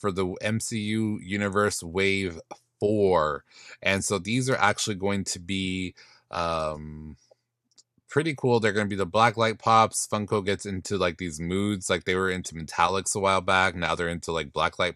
the MCU Universe Wave 4. And so these are actually going to be um pretty cool. They're going to be the Blacklight Pops. Funko gets into like these moods. Like they were into metallics a while back, now they're into like